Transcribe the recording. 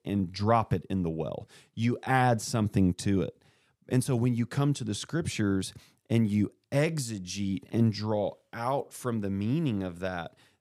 and drop it in the well you add something to it and so when you come to the scriptures and you exegete and draw out from the meaning of that,